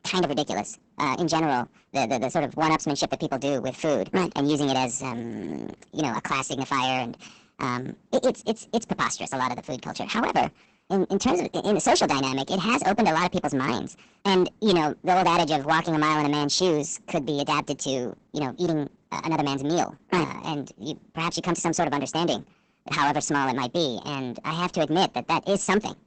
kind of ridiculous uh, in general. The, the, the sort of one-upsmanship that people do with food right. and using it as um, you know, a class signifier and um, it, it's, it's, it's preposterous a lot of the food culture however in, in terms of in the social dynamic it has opened a lot of people's minds and you know the old adage of walking a mile in a man's shoes could be adapted to you know eating uh, another man's meal uh, and you perhaps you come to some sort of understanding however small it might be and i have to admit that that is something